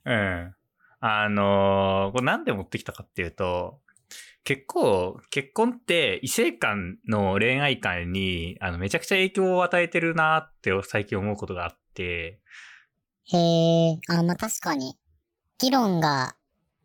うん。うん。あの、これなんで持ってきたかっていうと、結構、結婚って異性間の恋愛感に、あの、めちゃくちゃ影響を与えてるなって最近思うことがあって。へー、あま、確かに、議論が